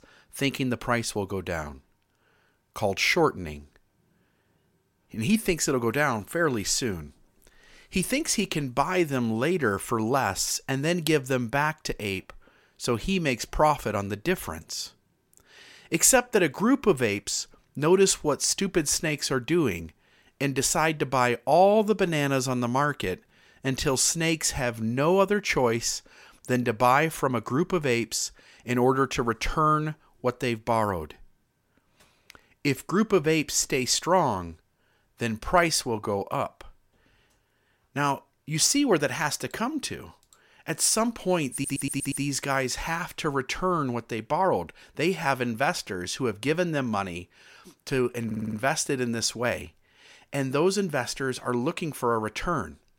thinking the price will go down, called shortening. And he thinks it'll go down fairly soon. He thinks he can buy them later for less and then give them back to Ape so he makes profit on the difference. Except that a group of apes notice what stupid snakes are doing and decide to buy all the bananas on the market until snakes have no other choice than to buy from a group of apes in order to return what they've borrowed. if group of apes stay strong then price will go up now you see where that has to come to at some point these guys have to return what they borrowed they have investors who have given them money to invest it in this way. And those investors are looking for a return.